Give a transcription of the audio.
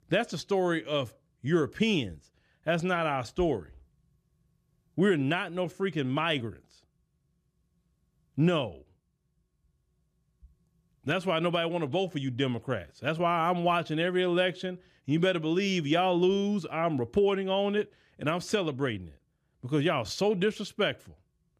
that's the story of europeans. that's not our story. we're not no freaking migrants. no. that's why nobody want to vote for you democrats. that's why i'm watching every election. you better believe y'all lose. i'm reporting on it and i'm celebrating it. Because y'all are so disrespectful.